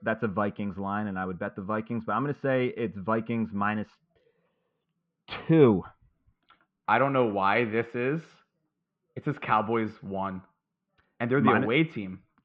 that's a vikings line and i would bet the vikings but i'm going to say it's vikings minus two i don't know why this is it says cowboys one and they're the minus, away team